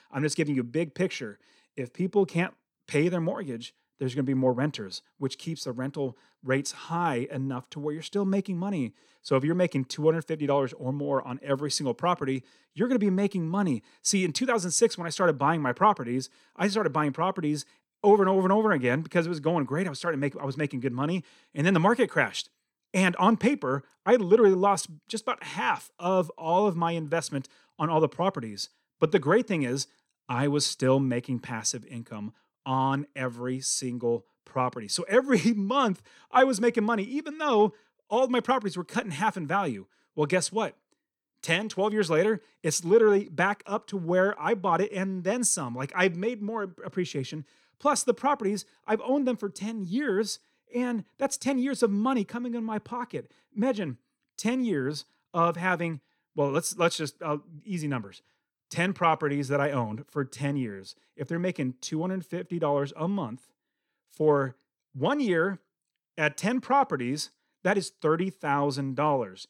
i'm just giving you a big picture if people can't pay their mortgage there's gonna be more renters, which keeps the rental rates high enough to where you're still making money. So, if you're making $250 or more on every single property, you're gonna be making money. See, in 2006, when I started buying my properties, I started buying properties over and over and over again because it was going great. I was, starting to make, I was making good money. And then the market crashed. And on paper, I literally lost just about half of all of my investment on all the properties. But the great thing is, I was still making passive income on every single property. So every month, I was making money, even though all of my properties were cut in half in value. Well, guess what? 10, 12 years later, it's literally back up to where I bought it, and then some. Like, I've made more appreciation. Plus, the properties, I've owned them for 10 years, and that's 10 years of money coming in my pocket. Imagine 10 years of having, well, let's, let's just, uh, easy numbers. 10 properties that I owned for 10 years, if they're making $250 a month for one year at 10 properties, that is